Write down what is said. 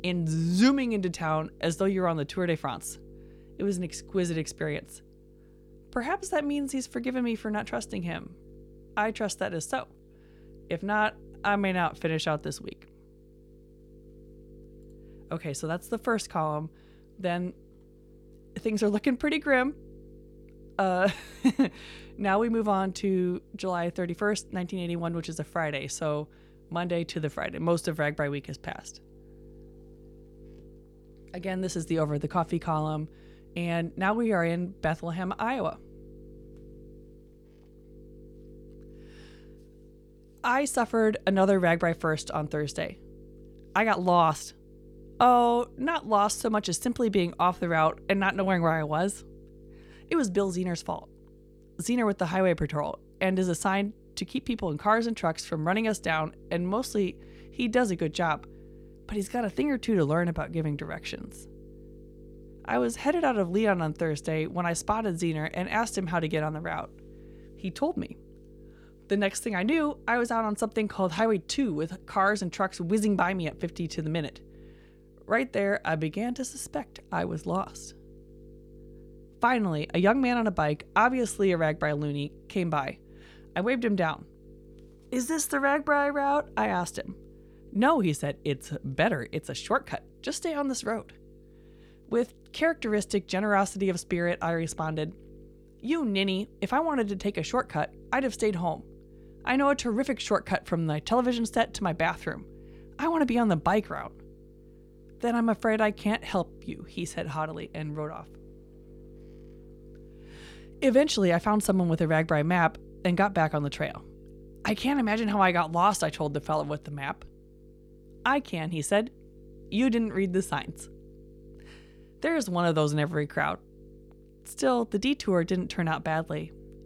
and zooming into town as though you were on the Tour de France. It was an exquisite experience. Perhaps that means he's forgiven me for not trusting him. I trust that is so. If not, I may not finish out this week. Okay, so that's the first column. Then things are looking pretty grim. Uh,. Now we move on to July thirty first, nineteen eighty one, which is a Friday. So Monday to the Friday, most of Ragby week has passed. Again, this is the over the coffee column, and now we are in Bethlehem, Iowa. I suffered another Ragby first on Thursday. I got lost. Oh, not lost so much as simply being off the route and not knowing where I was. It was Bill Zener's fault. Zener with the highway patrol and is assigned to keep people in cars and trucks from running us down, and mostly he does a good job, but he's got a thing or two to learn about giving directions. I was headed out of Leon on Thursday when I spotted Zener and asked him how to get on the route. He told me. The next thing I knew, I was out on something called Highway 2 with cars and trucks whizzing by me at 50 to the minute. Right there, I began to suspect I was lost. Finally, a young man on a bike, obviously a ragbri loony, came by. I waved him down. "Is this the ragbri route?" I asked him. "No," he said. "It's better. It's a shortcut. Just stay on this road." With characteristic generosity of spirit, I responded, "You ninny! If I wanted to take a shortcut, I'd have stayed home. I know a terrific shortcut from the television set to my bathroom. I want to be on the bike route." Then I'm afraid I can't help you," he said haughtily, and rode off. Eventually, I found someone with a Ragbri map and got back on the trail. I can't imagine how I got lost, I told the fellow with the map. I can, he said. You didn't read the signs. There is one of those in every crowd. Still, the detour didn't turn out badly.